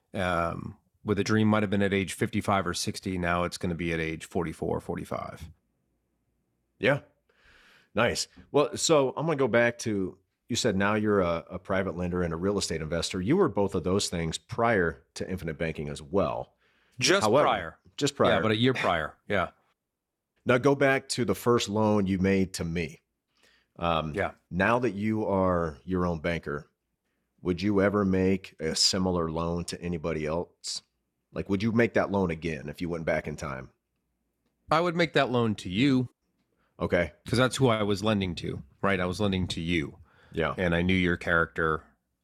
um, with a dream might've been at age 55 or 60. Now it's going to be at age 44, 45. Yeah. Nice. Well, so I'm gonna go back to you said now you're a, a private lender and a real estate investor. You were both of those things prior to infinite banking as well. Just However, prior. Just prior. Yeah, but a year prior. Yeah. Now go back to the first loan you made to me. Um yeah. now that you are your own banker, would you ever make a similar loan to anybody else? Like would you make that loan again if you went back in time? I would make that loan to you. Okay, because that's who I was lending to, right? I was lending to you, yeah, and I knew your character.